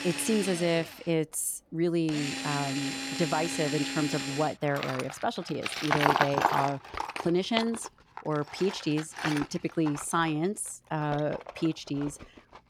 it seems as if it's really um, divisive in terms of what their area of specialty is either they are clinicians or phds and typically science uh, phds